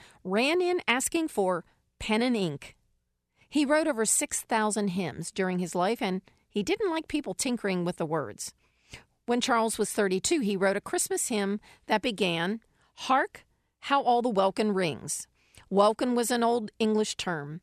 ran in asking for pen and ink. He wrote over 6,000 hymns during his life, and he didn't like people tinkering with the words. When Charles was 32, he wrote a Christmas hymn that began, Hark, how all the welkin rings. Welkin was an old English term.